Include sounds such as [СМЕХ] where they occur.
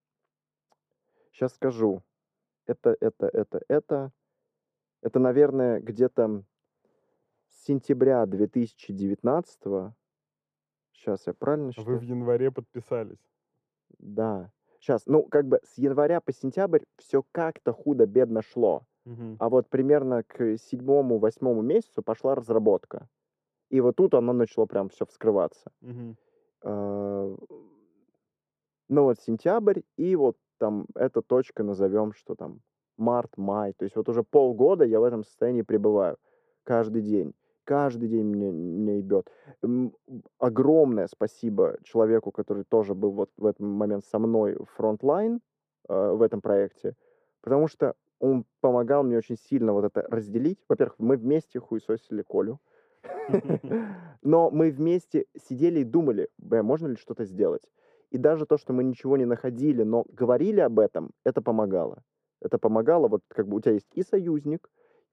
Сейчас скажу. Это, это, это, это... Это, наверное, где-то с сентября 2019-го. Сейчас я правильно... Считаю. Вы в январе подписались. Да. Сейчас, ну, как бы с января по сентябрь все как-то худо-бедно шло. Uh-huh. А вот примерно к седьмому-восьмому месяцу пошла разработка. И вот тут оно начало прям все вскрываться. Uh-huh. А- ну, вот сентябрь, и вот там, эта точка назовем что там март май то есть вот уже полгода я в этом состоянии пребываю каждый день каждый день мне, мне идет огромное спасибо человеку который тоже был вот в этот момент со мной в фронтлайн, э, в этом проекте потому что он помогал мне очень сильно вот это разделить во- первых мы вместе хуесосили колю [СМЕХ] [СМЕХ] но мы вместе сидели и думали, Бля, можно ли что-то сделать. И даже то, что мы ничего не находили, но говорили об этом, это помогало. Это помогало. Вот как бы у тебя есть и союзник,